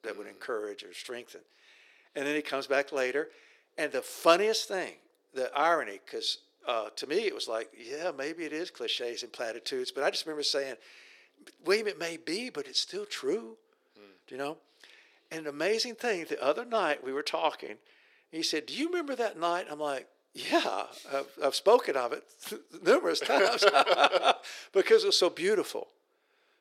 that mm. would encourage or strengthen and then he comes back later and the funniest thing the irony because uh, to me it was like yeah maybe it is cliches and platitudes but i just remember saying william it may be but it's still true mm. you know and the amazing thing the other night we were talking and he said do you remember that night and i'm like yeah, I've spoken of it numerous times because it was so beautiful